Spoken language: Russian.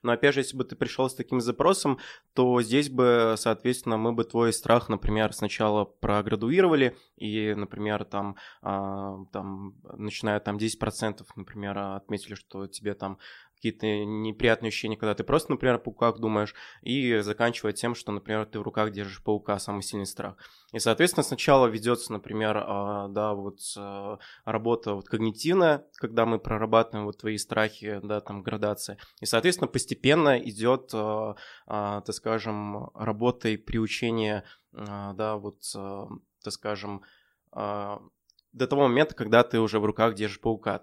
Но опять же, если бы ты пришел с таким запросом, то здесь бы, соответственно, мы бы твой страх, например, сначала проградуировали, и, например, там, там начиная там, 10%, например, отметили, что тебе там Какие-то неприятные ощущения, когда ты просто, например, о пауках думаешь, и заканчивая тем, что, например, ты в руках держишь паука, самый сильный страх. И соответственно, сначала ведется, например, да, вот работа вот, когнитивная, когда мы прорабатываем вот твои страхи, да, там градация. И соответственно, постепенно идет, так скажем, работа и приучение, да, вот, так скажем, до того момента, когда ты уже в руках держишь паука.